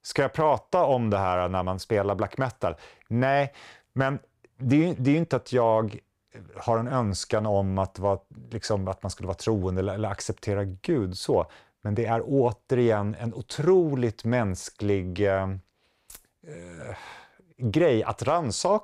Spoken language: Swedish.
Ska jag prata om det här när man spelar black metal? Nej, men det är ju inte att jag har en önskan om att, vara, liksom, att man skulle vara troende eller acceptera gud, så. men det är återigen en otroligt mänsklig eh, eh, grej att